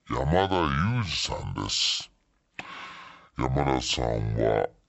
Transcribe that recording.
山田裕二さんです。山田さんは